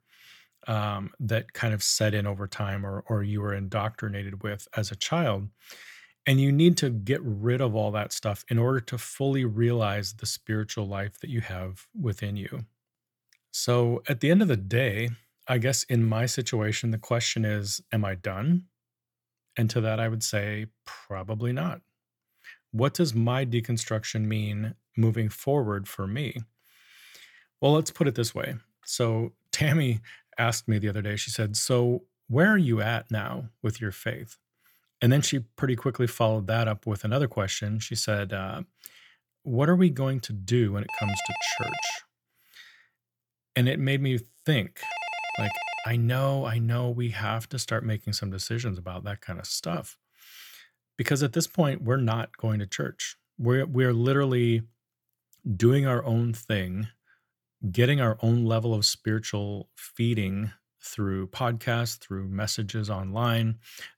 um, that kind of set in over time or, or you were indoctrinated with as a child and you need to get rid of all that stuff in order to fully realize the spiritual life that you have within you so, at the end of the day, I guess in my situation, the question is, am I done? And to that, I would say, probably not. What does my deconstruction mean moving forward for me? Well, let's put it this way. So, Tammy asked me the other day, she said, So, where are you at now with your faith? And then she pretty quickly followed that up with another question. She said, uh, What are we going to do when it comes to church? and it made me think like i know i know we have to start making some decisions about that kind of stuff because at this point we're not going to church we're, we're literally doing our own thing getting our own level of spiritual feeding through podcasts through messages online